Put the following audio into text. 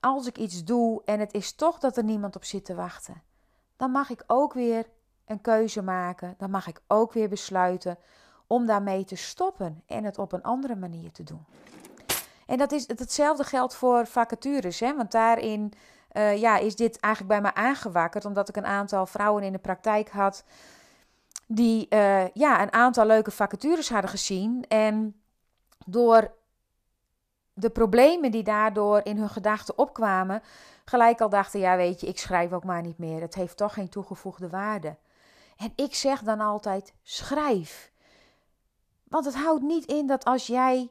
Als ik iets doe en het is toch dat er niemand op zit te wachten. Dan mag ik ook weer een keuze maken. Dan mag ik ook weer besluiten om daarmee te stoppen. En het op een andere manier te doen. En dat is het hetzelfde geld voor vacatures. Hè? Want daarin uh, ja, is dit eigenlijk bij mij aangewakkerd. Omdat ik een aantal vrouwen in de praktijk had. die uh, ja, een aantal leuke vacatures hadden gezien. En door. De problemen die daardoor in hun gedachten opkwamen, gelijk al dachten, ja weet je, ik schrijf ook maar niet meer. Het heeft toch geen toegevoegde waarde. En ik zeg dan altijd, schrijf. Want het houdt niet in dat als jij